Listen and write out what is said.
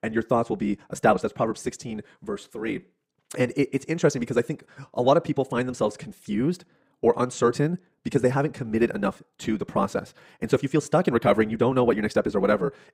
and your thoughts will be established. That's Proverbs 16, verse three. And it, it's interesting because I think a lot of people find themselves confused. Or uncertain because they haven't committed enough to the process. And so, if you feel stuck in recovery and you don't know what your next step is or whatever,